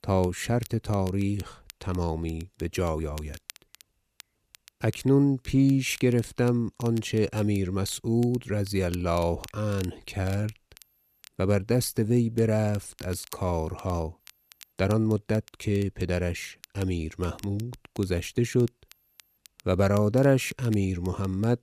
تا شرط تاریخ تمامی به جای آید. اکنون پیش گرفتم آنچه امیر مسعود رضی الله عنه کرد و بر دست وی برفت از کارها در آن مدت که پدرش امیر محمود گذشته شد و برادرش امیر